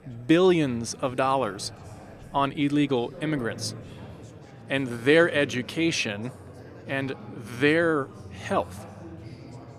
billions of dollars on illegal immigrants and their education and their health